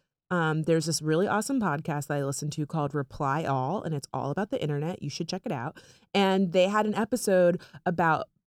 Um, there's this really awesome podcast that i listen to called reply all and it's all about the internet you should check it out and they had an episode about